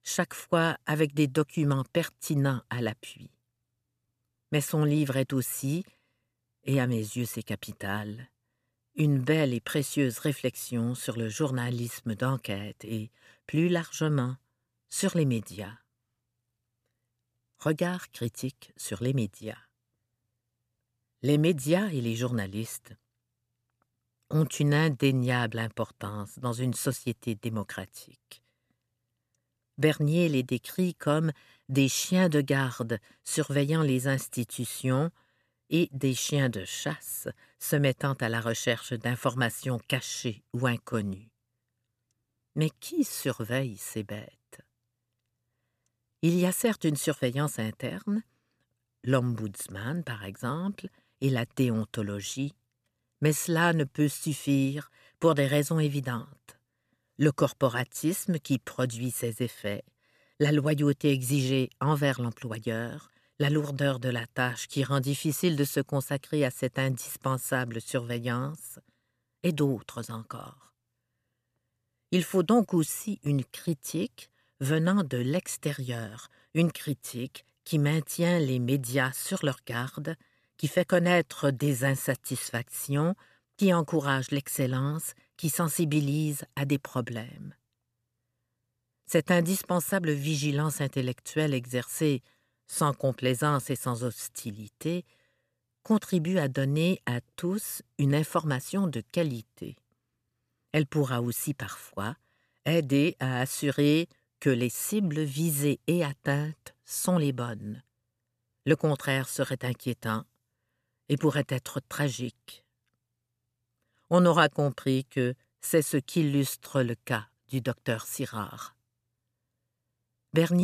chaque fois avec des documents pertinents à l'appui. Mais son livre est aussi, et à mes yeux c'est capital, une belle et précieuse réflexion sur le journalisme d'enquête et, plus largement, sur les médias. Regard critique sur les médias Les médias et les journalistes ont une indéniable importance dans une société démocratique. Bernier les décrit comme des chiens de garde surveillant les institutions et des chiens de chasse se mettant à la recherche d'informations cachées ou inconnues. Mais qui surveille ces bêtes Il y a certes une surveillance interne l'ombudsman, par exemple, et la déontologie, mais cela ne peut suffire pour des raisons évidentes. Le corporatisme qui produit ses effets, la loyauté exigée envers l'employeur, la lourdeur de la tâche qui rend difficile de se consacrer à cette indispensable surveillance, et d'autres encore. Il faut donc aussi une critique venant de l'extérieur, une critique qui maintient les médias sur leur garde, qui fait connaître des insatisfactions, qui encourage l'excellence, qui sensibilise à des problèmes. Cette indispensable vigilance intellectuelle exercée sans complaisance et sans hostilité, contribue à donner à tous une information de qualité. Elle pourra aussi parfois aider à assurer que les cibles visées et atteintes sont les bonnes. Le contraire serait inquiétant et pourrait être tragique. On aura compris que c'est ce qu'illustre le cas du docteur Sirard.